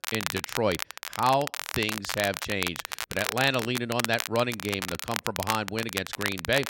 and Detroit. How Things have changed. But Atlanta leaning on that running game, the come from behind win against Green Bay.